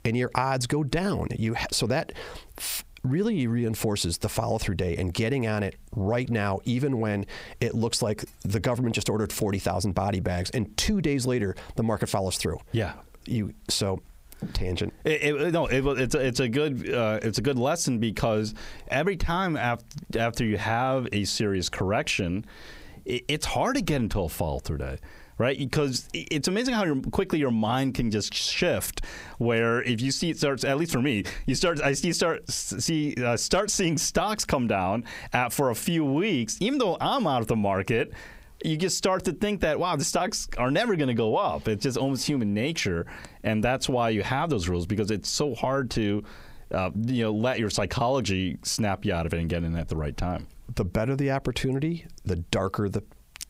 and your odds go down. You ha- so that f- really reinforces the follow through day and getting on it right now, even when it looks like the government just ordered forty thousand body bags, and two days later the market follows through. Yeah, you. So, tangent. It, it, no, it, it's a, it's a good uh, it's a good lesson because every time after, after you have a serious correction. It's hard to get into a fall through day, right? Because it's amazing how quickly your mind can just shift. Where if you see it starts, at least for me, you start. I see start see uh, start seeing stocks come down at for a few weeks. Even though I'm out of the market, you just start to think that wow, the stocks are never going to go up. It's just almost human nature, and that's why you have those rules because it's so hard to uh, you know let your psychology snap you out of it and get in at the right time. The better the opportunity the darker the